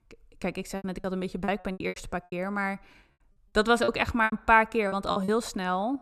k- kijk, ik zeg net, ik had een beetje buikpijn die eerste paar keer, maar dat was ook echt maar een paar keer, want al heel snel